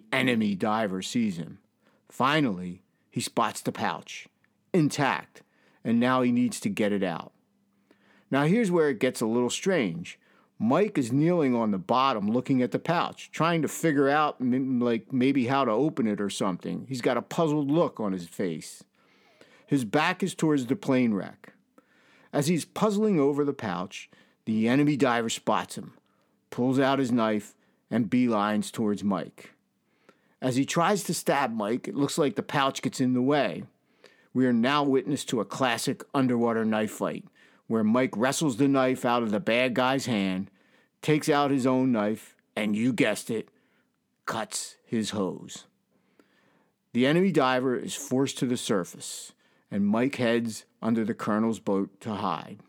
enemy diver sees him. Finally, he spots the pouch, intact, and now he needs to get it out. Now, here's where it gets a little strange. Mike is kneeling on the bottom looking at the pouch, trying to figure out, like, maybe how to open it or something. He's got a puzzled look on his face. His back is towards the plane wreck. As he's puzzling over the pouch, the enemy diver spots him, pulls out his knife, and beelines towards Mike. As he tries to stab Mike, it looks like the pouch gets in the way. We are now witness to a classic underwater knife fight where Mike wrestles the knife out of the bad guy's hand, takes out his own knife, and you guessed it, cuts his hose. The enemy diver is forced to the surface. And Mike heads under the Colonel's boat to hide.